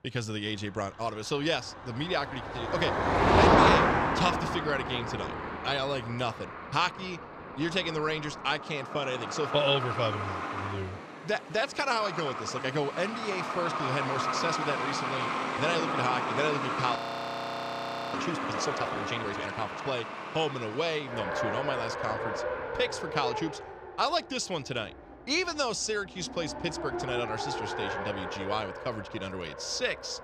because of the aj brown out so yes the mediocrity continues okay nba tough to figure out a game tonight i like nothing hockey you're taking the Rangers. I can't find anything. So if, well, over five and a half. I'm gonna do that. That's kind of how I go with this. Like I go NBA first because I've had more success with that recently. Then I look at hockey. Then I look at college hoops because it's so tough here in January as we enter conference play, home and away. Even though I'm two and oh my last conference picks for college hoops. I like this one tonight. Even though Syracuse plays Pittsburgh tonight on our sister station WGY with coverage getting underway at six.